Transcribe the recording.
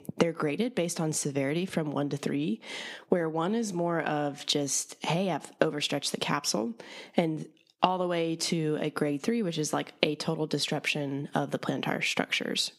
they're graded based on severity from one to three, where one is more of just hey, I've overstretched the capsule and. All the way to a grade three, which is like a total disruption of the plantar structures.